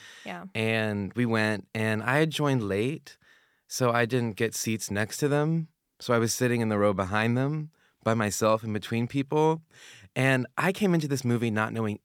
And we went, and I had joined late, so I didn't get seats next to them. So I was sitting in the row behind them. By myself in between people. And I came into this movie not knowing